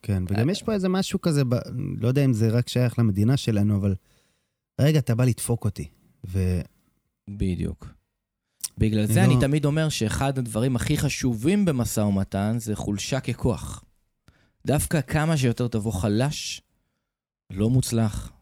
כן, וגם I... יש פה איזה משהו כזה, ב... לא יודע אם זה רק שייך למדינה שלנו, אבל... רגע, אתה בא לדפוק אותי. ו... בדיוק. בגלל אני זה לא... אני תמיד אומר שאחד הדברים הכי חשובים במסע ומתן זה חולשה ככוח. דווקא כמה שיותר תבוא חלש, לא מוצלח,